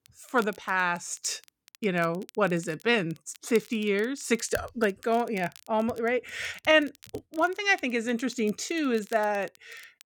for the past. You know what has it been? Fifty years, six like go. Yeah, almost right. And one thing I think is interesting too is that